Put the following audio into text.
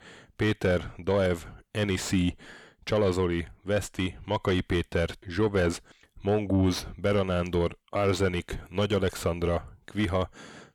Péter, Daev, NEC, Csalazoli, Veszti, Makai Péter, Zsovez, Mongúz, Beranándor, Arzenik, Nagy Alexandra, Kviha,